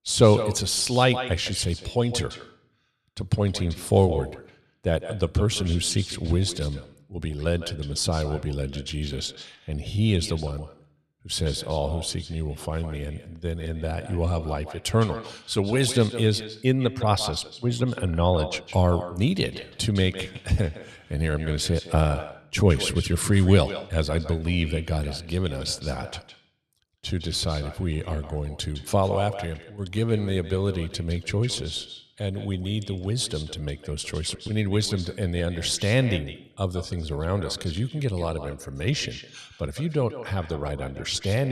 So it's a slight, I should say, pointer to pointing forward that the person who seeks wisdom will be led to the Messiah, will be led to Jesus. And he is the one. Who says, all who seek me will find me, and then in that you will have life eternal. So, wisdom is in the process, wisdom and knowledge are needed to make and here I'm going to say it, a choice with your free will. As I believe that God has given us that to decide if we are going to follow after Him. We're given the ability to make choices, and we need the wisdom to make those choices, we need wisdom to, and the understanding. Of the things around us, because you can get a lot of information, but if you don't have the right